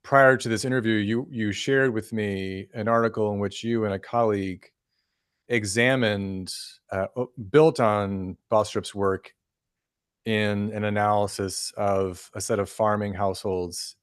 prior to this interview, you you shared with me an article in which you and a colleague Examined, uh, built on Bostrip's work in an analysis of a set of farming households